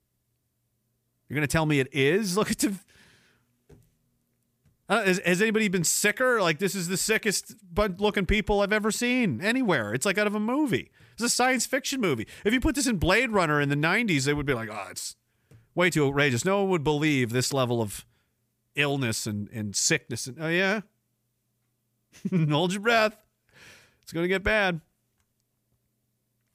gonna tell me it is look at the, uh, has, has anybody been sicker like this is the sickest looking people I've ever seen anywhere it's like out of a movie it's a science fiction movie if you put this in Blade Runner in the 90s they would be like oh it's way too outrageous no one would believe this level of illness and and sickness oh yeah Hold your breath. It's gonna get bad.